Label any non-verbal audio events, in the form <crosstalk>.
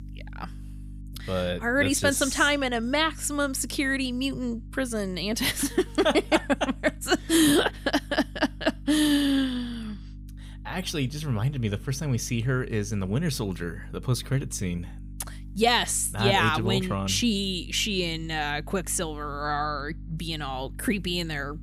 yeah but i already spent just... some time in a maximum security mutant prison antis- <laughs> <laughs> actually it just reminded me the first time we see her is in the winter soldier the post-credit scene yes Not yeah when Ultron. she she and uh quicksilver are being all creepy in their